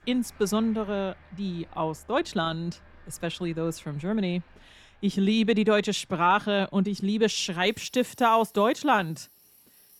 insbesondere die aus Deutschland, especially those from Germany. Ich liebe die deutsche Sprache und ich liebe Schreibstifte aus Deutschland.